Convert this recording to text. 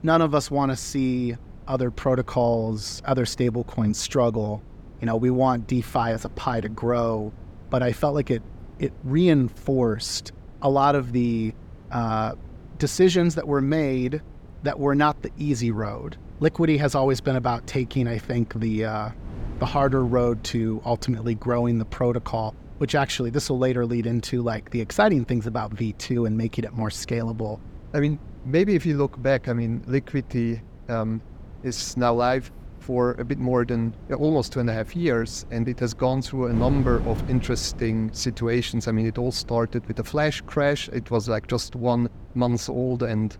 none of us want to see other protocols other stablecoins struggle you know we want defi as a pie to grow but i felt like it it reinforced a lot of the uh, decisions that were made that were not the easy road liquidity has always been about taking i think the uh, the harder road to ultimately growing the protocol which actually this will later lead into like the exciting things about v2 and making it more scalable i mean maybe if you look back i mean liquidity um, is now live for a bit more than you know, almost two and a half years and it has gone through a number of interesting situations i mean it all started with a flash crash it was like just one month old and